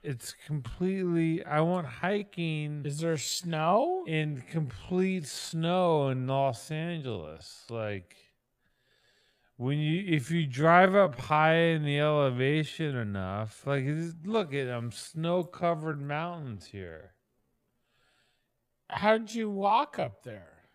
it's completely. I went hiking. Is there snow in complete snow in Los Angeles? Like when you if you drive up high in the elevation enough, like it's, look, at I'm snow covered mountains here. How'd you walk up there?